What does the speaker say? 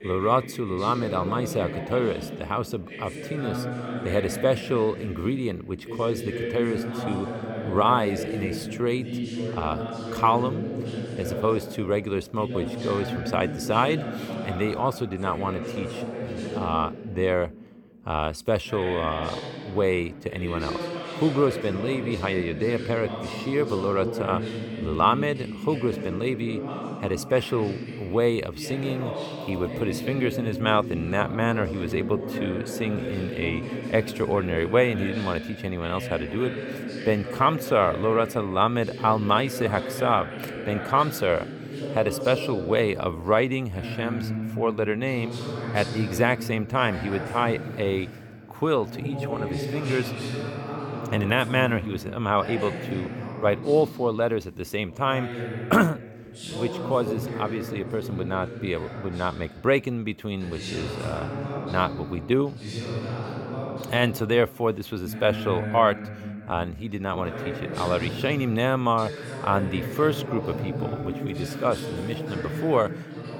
Lorotsu al Almaisa Al The house of Aftinus, they had a special ingredient which caused the Katoris to rise in a straight uh, column as opposed to regular smoke, which goes from side to side. And they also did not want to teach uh, their uh, special. Uh, way to anyone else Hugros ben levi hayayudea perak Valorata Lamed. Chugrus ben levi had a special way of singing he would put his fingers in his mouth in that manner he was able to sing in a extraordinary way and he didn't want to teach anyone else how to do it ben kamsar Lorata Lamed, al ben kamsar had a special way of writing hashem's four-letter name at the exact same time he would tie a Quill to each one of his fingers, and in that manner he was somehow able to write all four letters at the same time, which causes obviously a person would not be able would not make a break in between, which is uh, not what we do. And so, therefore, this was a special art, uh, and he did not want to teach it. neamar on the first group of people, which we discussed in the Mishnah before,